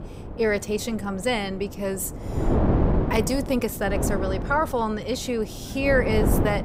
irritation comes in because I do think aesthetics are really powerful, and the issue here mm. is that